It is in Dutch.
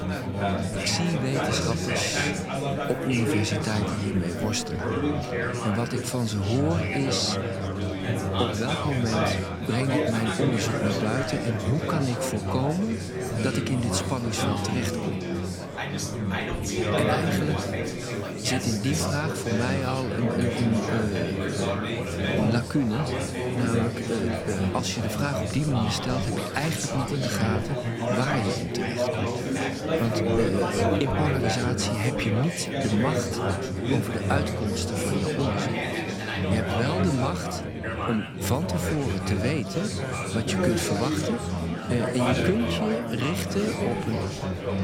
Ik zie wetenschappers op universiteiten hiermee worstelen. En wat ik van ze hoor is: op welk moment breng ik mijn onderzoek naar buiten en hoe kan ik voorkomen dat ik in dit spanningsveld terechtkom? En eigenlijk zit in die vraag voor mij al een, een, een, een, een, een lacune. Namelijk, als je de vraag op die manier stelt, heb je eigenlijk niet in de gaten waar je in terechtkomt. Want in polarisatie heb je niet de macht over de uitkomsten van jouw onderzoek. Je hebt wel de macht om van tevoren te weten wat je kunt verwachten. En je kunt je richten op een